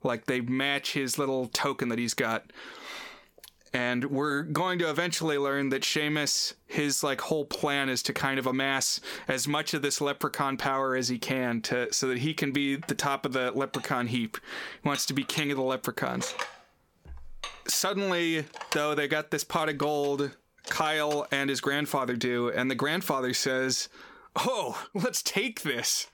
like they match his little token that he's got. And we're going to eventually learn that Seamus, his like whole plan is to kind of amass as much of this leprechaun power as he can to, so that he can be the top of the leprechaun heap. He wants to be king of the leprechauns. Suddenly, though, they got this pot of gold, Kyle and his grandfather do. And the grandfather says, oh, let's take this.